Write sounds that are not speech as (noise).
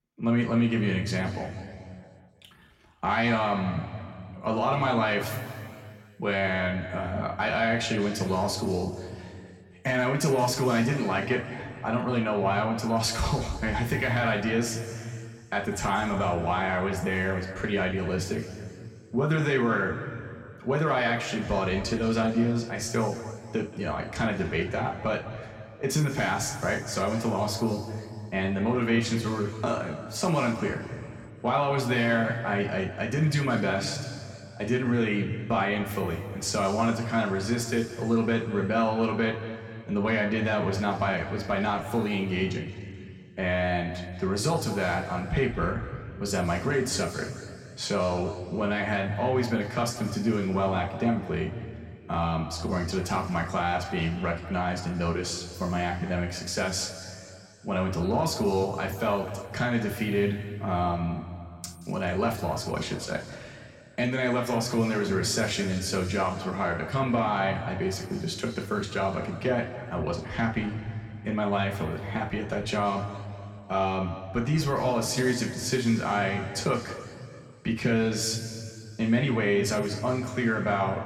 let me let me give you an example i um a lot of my life when uh, I, I actually went to law school and I went to law school and i didn't like it i don 't really know why I went to law school. (laughs) I, mean, I think I had ideas at the time about why I was there. It was pretty idealistic, whether they were whether I actually bought into those ideas, I still, you know, I kind of debate that. But it's in the past, right? So I went to law school, and the motivations were uh, somewhat unclear. While I was there, I, I I didn't do my best. I didn't really buy in fully, and so I wanted to kind of resist it a little bit and rebel a little bit. And the way I did that was not by was by not fully engaging. And the result of that on paper was that my grades suffered. So, when I had always been accustomed to doing well academically, um, scoring to the top of my class, being recognized and noticed for my academic success, when I went to law school, I felt kind of defeated um, when I left law school, I should say. And then I left law school and there was a recession. And so jobs were hired to come by. I basically just took the first job I could get. I wasn't happy in my life, I wasn't happy at that job. Um, but these were all a series of decisions I took. Because in many ways, I was unclear about